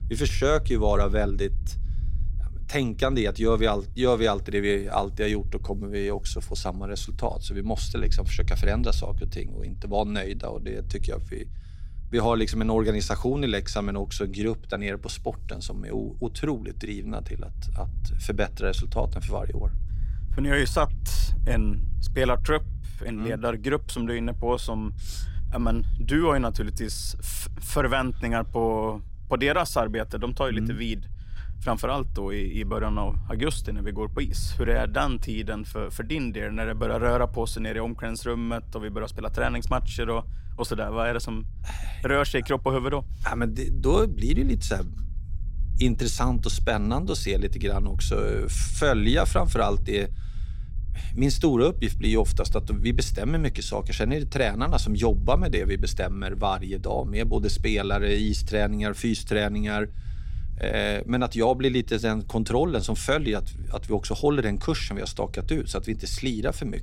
vi försöker ju vara väldigt ja, tänkande i att gör vi alltid all det vi alltid har gjort då kommer vi också få samma resultat. Så vi måste liksom försöka förändra saker och ting och inte vara nöjda. och det tycker jag vi har liksom en organisation i Leksand, men också en grupp där nere på sporten som är otroligt drivna till att, att förbättra resultaten för varje år. För ni har ju satt en spelartrupp, en mm. ledargrupp som du är inne på. som, men, Du har ju naturligtvis förväntningar på, på deras arbete. De tar ju mm. lite vid. Framförallt då i början av augusti när vi går på is. Hur är den tiden för, för din del? När det börjar röra på sig nere i omklädningsrummet och vi börjar spela träningsmatcher och, och sådär. Vad är det som rör sig i ja. kropp och huvud då? Ja, men det, då blir det lite så här intressant och spännande att se lite grann också. Följa framförallt Min stora uppgift blir ju oftast att vi bestämmer mycket saker. Sen är det tränarna som jobbar med det vi bestämmer varje dag. Med både spelare, isträningar, fysträningar. Men att jag blir lite den kontrollen som följer, att vi också håller den kursen vi har stakat ut. Så att vi inte slirar för